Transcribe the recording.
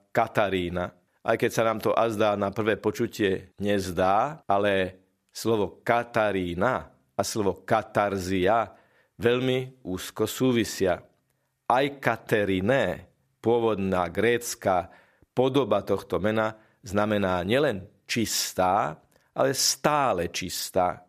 Katarína. Aj keď sa nám to azda na prvé počutie nezdá, ale slovo Katarína a slovo Katarzia veľmi úzko súvisia. Aj Kateriné, pôvodná grécka podoba tohto mena, znamená nielen čistá, ale stále čistá.